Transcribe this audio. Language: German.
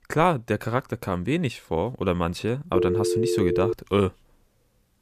klar, der Charakter kam wenig vor, oder manche, aber dann hast du nicht so gedacht, öh.